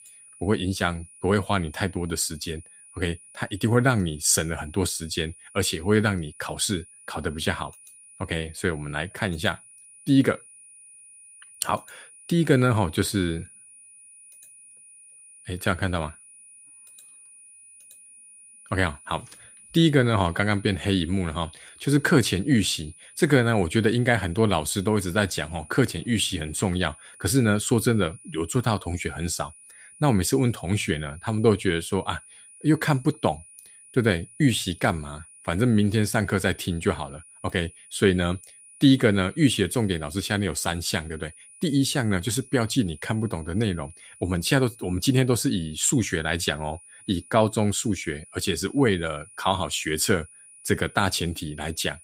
不会影响，不会花你太多的时间。OK，它一定会让你省了很多时间，而且会让你考试考得比较好。OK，所以我们来看一下，第一个，好，第一个呢，哈，就是，哎，这样看到吗？OK 啊，好。第一个呢，哈，刚刚变黑一幕了哈，就是课前预习。这个呢，我觉得应该很多老师都一直在讲哦，课前预习很重要。可是呢，说真的，有做到的同学很少。那我每次问同学呢，他们都觉得说啊，又看不懂，对不对？预习干嘛？反正明天上课再听就好了，OK。所以呢，第一个呢，预习的重点老师下面有三项，对不对？第一项呢，就是标记你看不懂的内容。我们现在都，我们今天都是以数学来讲哦。以高中数学，而且是为了考好学测这个大前提来讲